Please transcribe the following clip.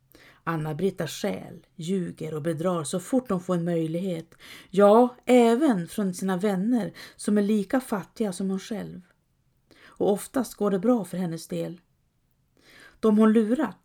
Anna-Britta skäl, ljuger och bedrar så fort hon får en möjlighet. Ja, även från sina vänner som är lika fattiga som hon själv. Och oftast går det bra för hennes del. De hon lurat